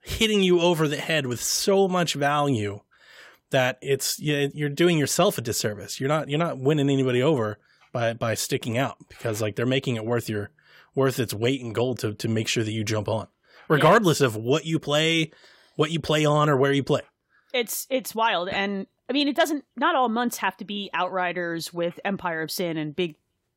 hitting you over the head with so much value that it's you're doing yourself a disservice you're not you're not winning anybody over by, by sticking out because like they're making it worth your worth its weight in gold to, to make sure that you jump on. Regardless yeah. of what you play, what you play on or where you play. It's it's wild and I mean it doesn't not all months have to be outriders with empire of sin and big